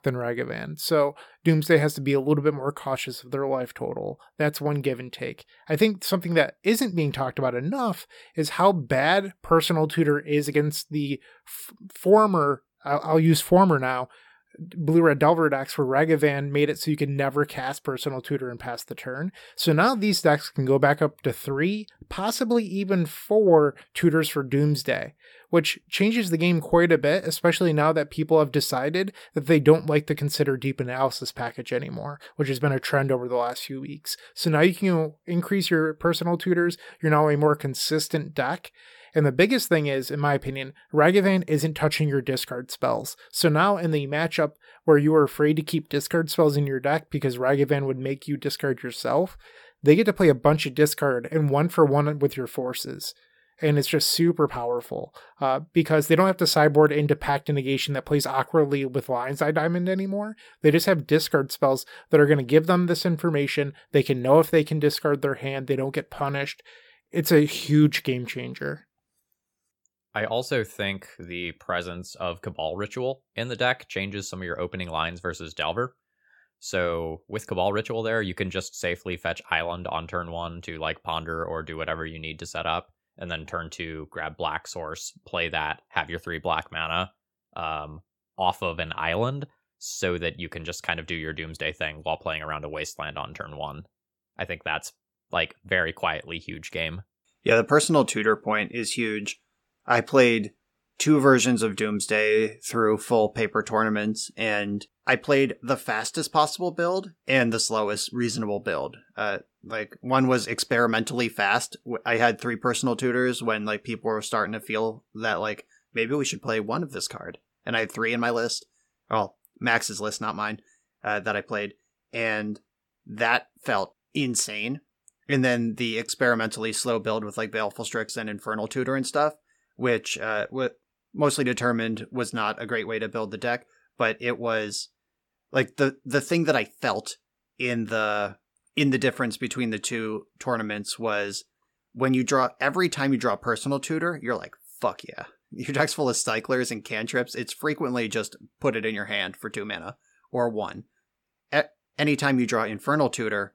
than Ragavan, so Doomsday has to be a little bit more cautious of their life total. That's one give and take. I think something that isn't being talked about enough is how bad Personal Tutor is against the f- former. I'll, I'll use former now. Blue Red Delver decks, where Ragavan made it so you can never cast Personal Tutor and pass the turn. So now these decks can go back up to three, possibly even four tutors for Doomsday. Which changes the game quite a bit, especially now that people have decided that they don't like the consider deep analysis package anymore, which has been a trend over the last few weeks. So now you can increase your personal tutors. You're now a more consistent deck, and the biggest thing is, in my opinion, Ragavan isn't touching your discard spells. So now in the matchup where you are afraid to keep discard spells in your deck because Ragavan would make you discard yourself, they get to play a bunch of discard and one for one with your forces. And it's just super powerful uh, because they don't have to sideboard into Pact and Negation that plays awkwardly with Lion's Eye Diamond anymore. They just have discard spells that are going to give them this information. They can know if they can discard their hand, they don't get punished. It's a huge game changer. I also think the presence of Cabal Ritual in the deck changes some of your opening lines versus Delver. So, with Cabal Ritual there, you can just safely fetch Island on turn one to like ponder or do whatever you need to set up and then turn to grab black source play that have your three black mana um, off of an island so that you can just kind of do your doomsday thing while playing around a wasteland on turn one i think that's like very quietly huge game yeah the personal tutor point is huge i played two versions of doomsday through full paper tournaments and i played the fastest possible build and the slowest reasonable build uh, like one was experimentally fast i had three personal tutors when like people were starting to feel that like maybe we should play one of this card and i had three in my list well max's list not mine uh, that i played and that felt insane and then the experimentally slow build with like baleful Strix and infernal tutor and stuff which uh mostly determined was not a great way to build the deck but it was like the the thing that i felt in the in the difference between the two tournaments was when you draw, every time you draw Personal Tutor, you're like, fuck yeah. Your deck's full of Cyclers and Cantrips. It's frequently just put it in your hand for two mana or one. Anytime you draw Infernal Tutor